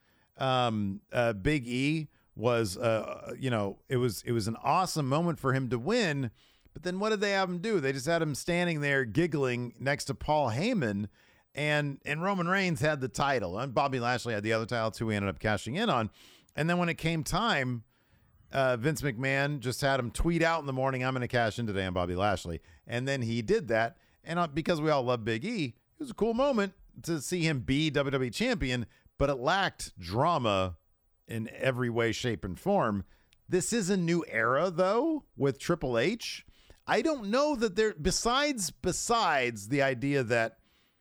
um, uh, big E was uh you know it was it was an awesome moment for him to win but then what did they have him do? They just had him standing there giggling next to Paul Heyman and and Roman Reigns had the title and Bobby Lashley had the other title too we ended up cashing in on. And then when it came time, uh Vince McMahon just had him tweet out in the morning, I'm gonna cash in today on Bobby Lashley. And then he did that. And because we all love Big E, it was a cool moment to see him be WWE champion, but it lacked drama in every way shape and form this is a new era though with triple h i don't know that there besides besides the idea that